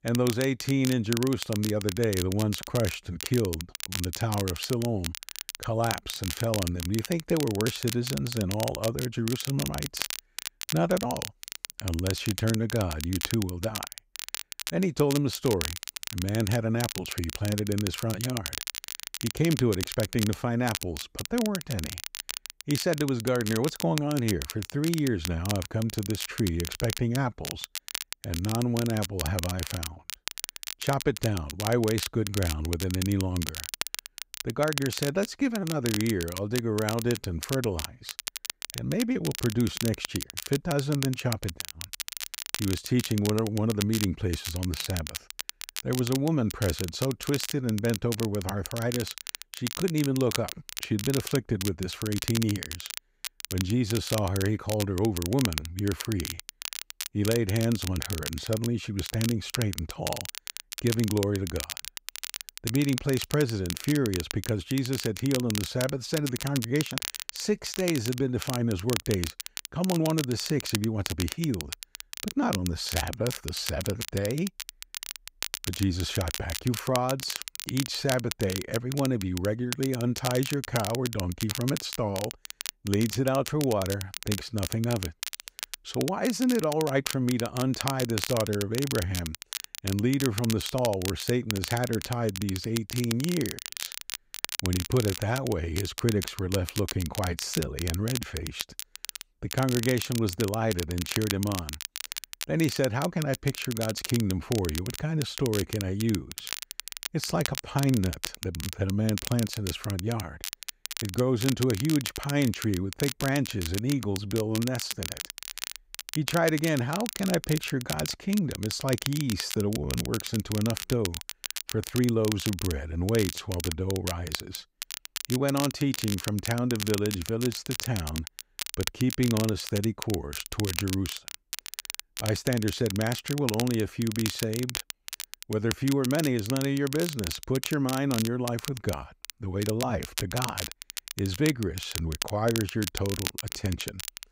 And those 18 in Jerusalem the other day, the ones crushed and killed when the Tower of Siloam collapsed and fell on them, do you think they were worse citizens than all other Jerusalemites? Not at all. Unless you turn to God, you too will die. Then he told him a story. A man had an apple tree planted in his front yard. He came to it expecting to find apples, but there weren't any. He said to his gardener, What's going on here? For three years now I've come to this tree expecting apples, and not one apple have I found. Chop it down. Why waste good ground with it any longer? The gardener said, Let's give it another year. I'll dig around it and fertilize. And maybe it will produce next year. If it doesn't, then chop it down. He was teaching one of the meeting places on the Sabbath. There was a woman present, so twisted and bent over with arthritis she couldn't even look up. She had been afflicted with this for 18 years. When Jesus saw her, he called her over, Woman, you're free. He laid hands on her, and suddenly she was standing straight and tall, giving glory to God. The meeting place president, furious because Jesus had healed on the Sabbath, said to the congregation, Six days have been defined as work days. Come on one of the six if you want to be healed. But not on the Sabbath, the seventh day? But Jesus shot back, you frauds. Each Sabbath day, every one of you regularly unties your cow or donkey from its stall, leads it out for water, thinks nothing of it. So why isn't it all right for me to untie this daughter of Abraham? And lead her from the stall where Satan has had her tied these eighteen years. When he put it that way, his critics were left looking quite silly and red faced. The congregation was delighted and cheered him on. Then he said, How can I picture God's kingdom for you? What kind of story can I use? It's like a pine nut that, that a man plants in his front yard. It grows into a huge pine tree with thick branches, and eagles build a nest in it. He tried again. How can I picture God's kingdom? It's like yeast that a woman works into enough dough for three loaves of bread and waits while the dough rises. He went on teaching from town to village, village to town, but keeping on a steady course toward Jerusalem. Bystanders said, Master, will only a few be saved? Whether few or many is none of your business. Put your mind on your life with God. The way to life, to God, is vigorous and requires your total attention.